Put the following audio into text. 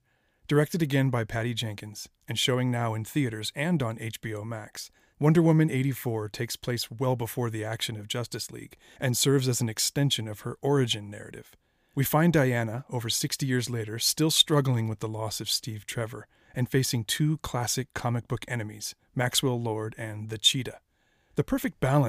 Directed again by Patty Jenkins and showing now in theaters and on HBO Max, Wonder Woman 84 takes place well before the action of Justice League and serves as an extension of her origin narrative. We find Diana over 60 years later still struggling with the loss of Steve Trevor. And facing two classic comic book enemies, Maxwell Lord and the Cheetah. The perfect